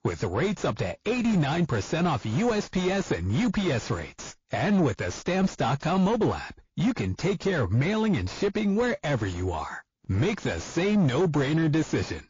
With rates up to 89% off USPS and UPS rates. And with the Stamps.com mobile app, you can take care of mailing and shipping wherever you are. Make the same no brainer decision